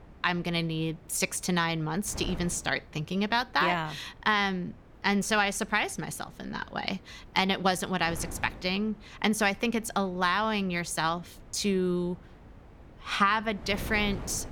I'm going to need six to nine months to even start thinking about that. Yeah. Um, and so i surprised myself in that way and it wasn't what i was expecting and so i think it's allowing yourself to have a different